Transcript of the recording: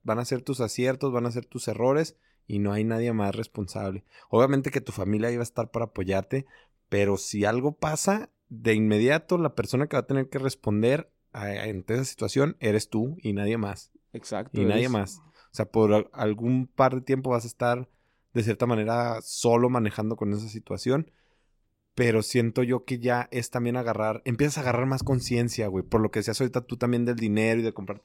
Van a ser tus aciertos, van a ser tus errores y no hay nadie más responsable. Obviamente que tu familia iba a estar para apoyarte, pero si algo pasa, de inmediato la persona que va a tener que responder ante esa situación eres tú y nadie más. Exacto. Y eres... nadie más. O sea, por algún par de tiempo vas a estar, de cierta manera, solo manejando con esa situación pero siento yo que ya es también agarrar empiezas a agarrar más conciencia güey por lo que decías ahorita tú también del dinero y de comprar